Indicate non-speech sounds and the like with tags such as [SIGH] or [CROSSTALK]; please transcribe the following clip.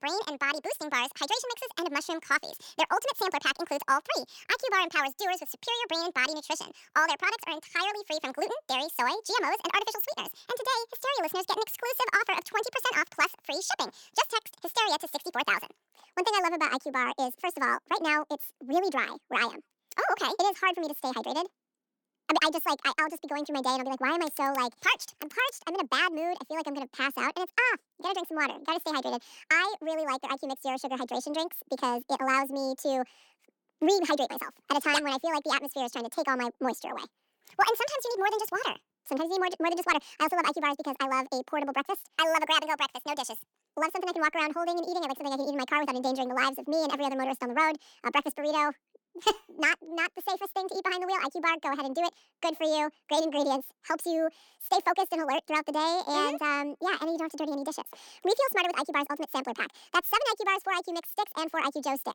and body boosting bars, hydration mixes and mushroom coffees. Their ultimate sampler pack includes all three. IQ Bar empowers doers with superior brain and body nutrition. All their products are entirely free from gluten, dairy, soy, GMOs and artificial sweeteners. And today, hysteria listeners get an exclusive offer of 20% off plus free shipping. Just text hysteria to 64000. One thing I love about IQ Bar is, first of all, right now it's really dry where I am. Oh, okay. It is hard for me to stay hydrated. I, I just like I, I'll just be going through my day and I'll be like, "Why am I so like parched? I'm parched. I'm in a bad mood. I feel like I'm gonna pass out." And it's ah, you gotta drink some water. You gotta stay hydrated. I really like their IQ Mix zero sugar hydration drinks because it allows me to rehydrate myself at a time yeah. when i feel like the atmosphere is trying to take all my moisture away well and sometimes you need more than just water sometimes you need more more than just water i also love iq bars because i love a portable breakfast i love a grab and go breakfast no dishes love something i can walk around holding and eating i like something i can eat in my car without endangering the lives of me and every other motorist on the road a breakfast burrito [LAUGHS] not not the safest thing to eat behind the wheel iq bar go ahead and do it good for you great ingredients helps you stay focused and alert throughout the day and mm-hmm. um yeah and you don't have to dirty any dishes refuel smarter with IQ bars ultimate sampler pack that's 7 IQ bars 4 IQ mix sticks and 4 IQ joe